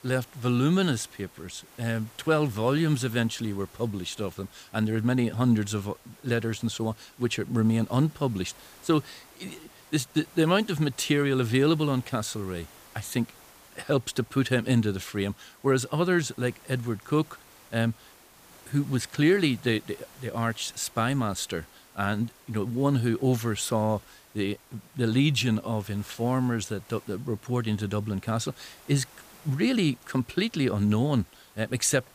left voluminous papers and um, 12 volumes eventually were published of them and there are many hundreds of letters and so on which remain unpublished so this, the amount of material available on castlereagh i think helps to put him into the frame whereas others like edward cook um, who was clearly the, the the arch spy master and you know one who oversaw the the Legion of informers that, that reporting to Dublin Castle is really completely unknown except